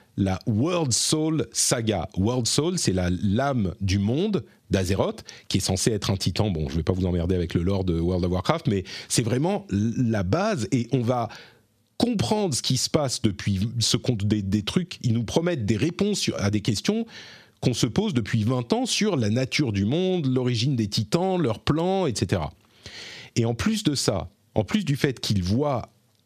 la World Soul Saga. World Soul, c'est la lame du monde d'Azeroth, qui est censée être un titan. Bon, je ne vais pas vous emmerder avec le lore de World of Warcraft, mais c'est vraiment la base, et on va comprendre ce qui se passe depuis ce compte des, des trucs. Ils nous promettent des réponses à des questions qu'on se pose depuis 20 ans sur la nature du monde, l'origine des titans, leurs plans, etc. Et en plus de ça, en plus du fait qu'ils voient...